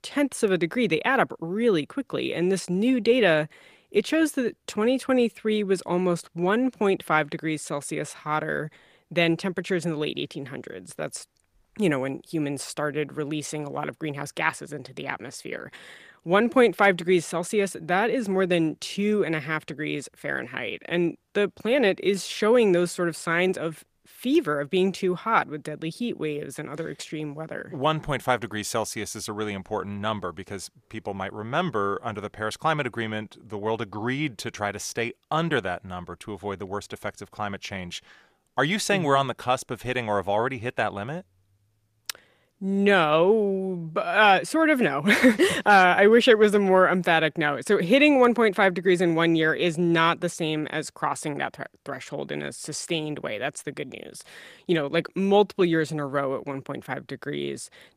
tenths of a degree they add up really quickly. And this new data, it shows that 2023 was almost 1.5 degrees Celsius hotter than temperatures in the late 1800s. That's, you know, when humans started releasing a lot of greenhouse gases into the atmosphere. 1.5 degrees Celsius, that is more than two and a half degrees Fahrenheit. And the planet is showing those sort of signs of fever, of being too hot with deadly heat waves and other extreme weather. 1.5 degrees Celsius is a really important number because people might remember under the Paris Climate Agreement, the world agreed to try to stay under that number to avoid the worst effects of climate change. Are you saying we're on the cusp of hitting or have already hit that limit? No, but, uh, sort of no. uh, I wish it was a more emphatic no. So, hitting 1.5 degrees in one year is not the same as crossing that th- threshold in a sustained way. That's the good news. You know, like multiple years in a row at 1.5 degrees,